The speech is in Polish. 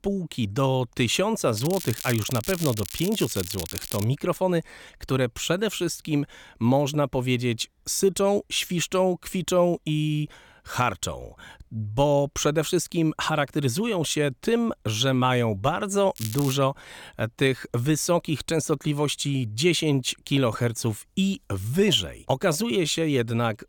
do 1000 złotych, a już na pewno do 500 złotych, to mikrofony, które przede wszystkim można powiedzieć syczą, świszczą, kwiczą i Harczą, Bo przede wszystkim charakteryzują się tym, że mają bardzo dużo tych wysokich częstotliwości 10 kHz i wyżej. Okazuje się jednak,